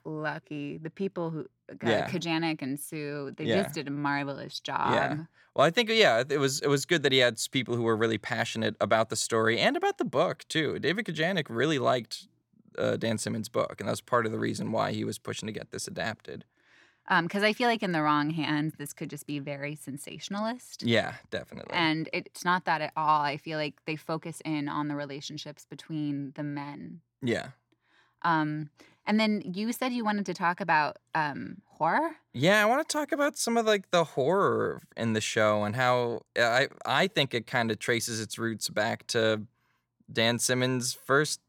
lucky the people who got yeah. kajanik and sue they yeah. just did a marvelous job yeah. well i think yeah it was it was good that he had people who were really passionate about the story and about the book too david kajanik really liked uh, dan simmons book and that was part of the reason why he was pushing to get this adapted because um, i feel like in the wrong hands this could just be very sensationalist yeah definitely and it's not that at all i feel like they focus in on the relationships between the men yeah um, and then you said you wanted to talk about um, horror yeah i want to talk about some of like the horror in the show and how i i think it kind of traces its roots back to Dan Simmons first